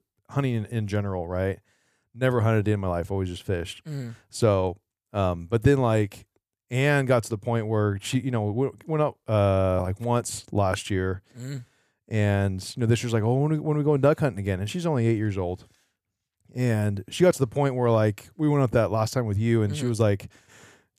hunting in, in general right never hunted in my life always just fished mm-hmm. so um but then like anne got to the point where she you know went up, uh like once last year mm-hmm. And you know, this year's like, Oh, when are we, when are we go duck hunting again? And she's only eight years old. And she got to the point where like we went up that last time with you and mm-hmm. she was like